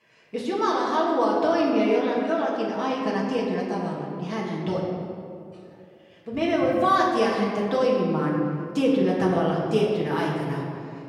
Jos Jumala haluaa toimia jollakin aikana tietyllä tavalla, niin hän toimii. Mutta me emme voi vaatia häntä toimimaan tietyllä tavalla tiettynä aikana.